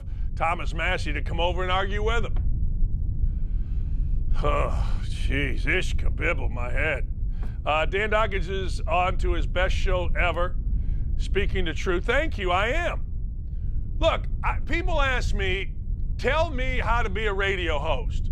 thomas massey to come over and argue with him oh jeez ish bibble my head uh, dan doggins is on to his best show ever speaking the truth thank you i am look I, people ask me tell me how to be a radio host